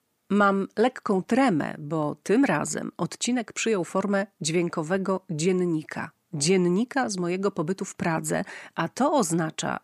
Mam lekką tremę, bo tym razem odcinek przyjął formę dźwiękowego dziennika dziennika z mojego pobytu w Pradze, a to oznacza,